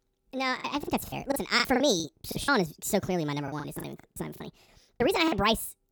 No, I, I think that's fair. Listen, I, for me, so Sean is so clearly my number one. It's not even. It's not even funny. The reason I had Bryce